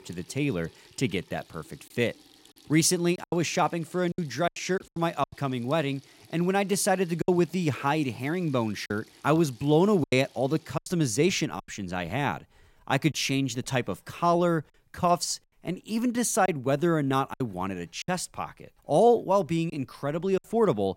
to the tailor to get that perfect fit. Recently, I was shopping for a new dress shirt for my upcoming wedding, and when I decided to go with the Hyde Herringbone shirt, I was blown away at all the customization options I had. I could change the type of collar, cuffs, and even decide whether or not I wanted a chest pocket, all while being incredibly affordable,